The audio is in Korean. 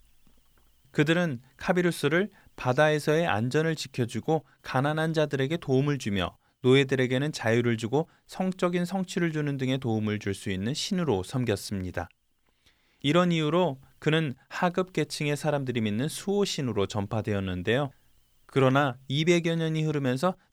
그들은 카비루스를 바다에서의 안전을 지켜주고, 가난한 자들에게 도움을 주며, 노예들에게는 자유를 주고, 성적인 성취를 주는 등의 도움을 줄수 있는 신으로 섬겼습니다. 이런 이유로 그는 하급계층의 사람들이 믿는 수호신으로 전파되었는데요. 그러나 200여 년이 흐르면서